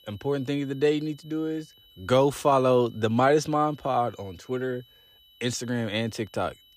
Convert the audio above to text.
important thing of the day you need to do is go follow the Midas Mom Pod on Twitter, Instagram, and TikTok.